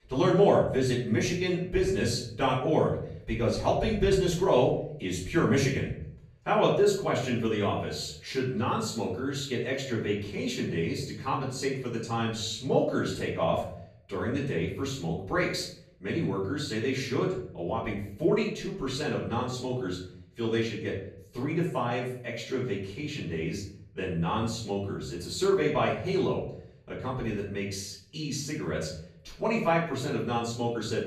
To learn more, visit MichiganBusiness.org because helping business grow is pure Michigan. How about this question for the office? Should non smokers get extra vacation days to compensate for the time smokers take off during the day for smoke breaks? Many workers say they should. A whopping 42% of non smokers feel they should get 3 to 5 extra vacation days than non-smokers it's a survey by halo a company that makes e-cigarettes 25% of non-smokers said